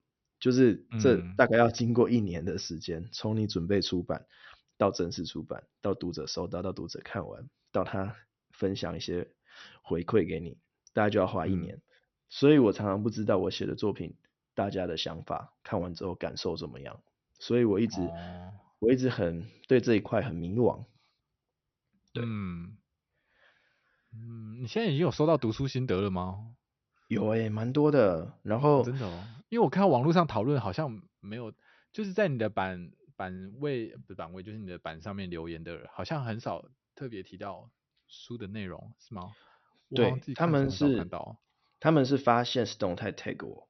，就是这大概要经过一年的时间，从、嗯、你准备出版。到正式出版，到读者收到，到读者看完，到他分享一些回馈给你，大家就要花一年、嗯，所以我常常不知道我写的作品大家的想法，看完之后感受怎么样，所以我一直，啊、我一直很对这一块很迷惘嗯。嗯，你现在已经有收到读书心得了吗？有、欸、蛮多的。然后、嗯、真的、哦，因为我看到网络上讨论好像没有，就是在你的版。版位版位就是你的版上面留言的人，好像很少特别提到书的内容，是吗？对，他们是他们是发现动态 tag 我